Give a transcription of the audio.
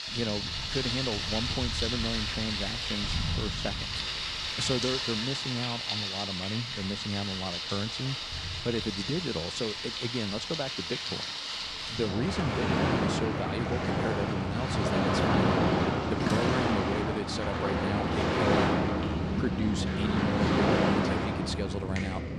you know could handle one point seven million transactions per second. so they're they're missing out on a lot of money. They're missing out on a lot of currency. But if it's digital, so it, again, let's go back to Bitcoin. The reason Bitcoin is so valuable compared to everyone else is that it's finite. The program, the way that it's set up right now, it cannot produce any more bitcoins. I think it's scheduled to run out